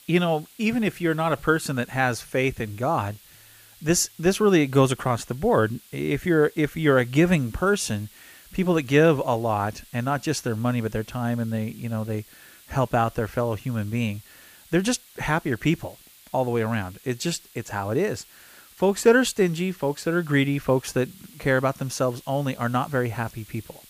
you know, even if you're not a person that has faith in God, this This really goes across the board if you're if you're a giving person, people that give a lot and not just their money but their time, and they you know they help out their fellow human being they're just happier people all the way around it's just it's how it is folks that are stingy, folks that are greedy, folks that care about themselves only are not very happy people